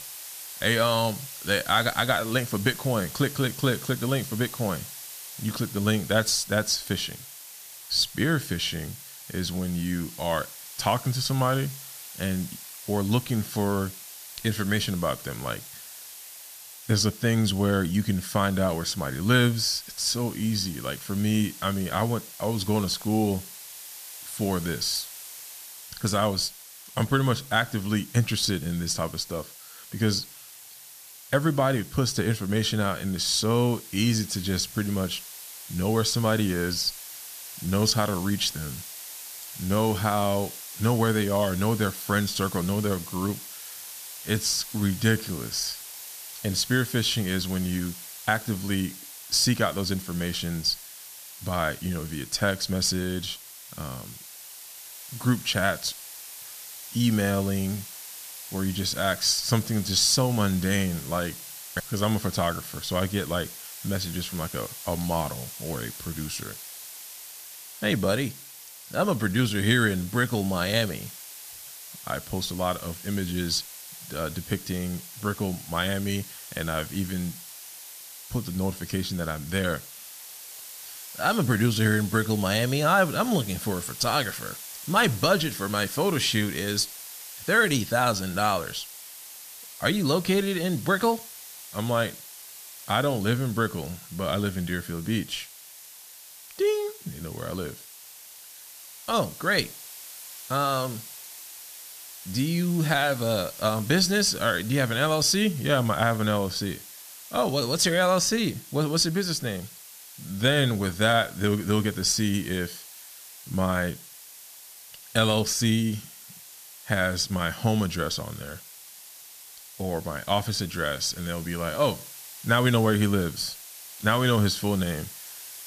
um i got i got a link for bitcoin click click click click the link for bitcoin you click the link that's that's phishing spear phishing is when you are talking to somebody and or looking for information about them like there's a the things where you can find out where somebody lives it's so easy like for me i mean i went i was going to school for this because i was i'm pretty much actively interested in this type of stuff because everybody puts the information out and it's so easy to just pretty much know where somebody is knows how to reach them know how know where they are know their friend circle know their group it's ridiculous and spear is when you actively seek out those informations by you know via text message um, group chats emailing or you just ask something that's just so mundane like because i'm a photographer so i get like messages from like a, a model or a producer hey buddy i'm a producer here in brickle miami i post a lot of images uh, depicting Brickle, Miami, and I've even put the notification that I'm there. I'm a producer here in Brickle, Miami. I, I'm looking for a photographer. My budget for my photo shoot is $30,000. Are you located in Brickle? I'm like, I don't live in Brickle, but I live in Deerfield Beach. Ding! They you know where I live. Oh, great. Um, do you have a, a business or do you have an LLC? Yeah, my, I have an LLC. Oh, well, what's your LLC? What, what's your business name? Then with that, they'll, they'll get to see if my LLC has my home address on there or my office address. And they'll be like, Oh, now we know where he lives. Now we know his full name.